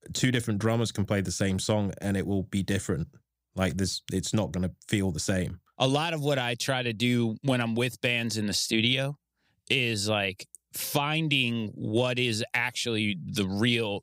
two different drummers can play the same song and it will be different. Like this it's not gonna feel the same a lot of what i try to do when i'm with bands in the studio is like finding what is actually the real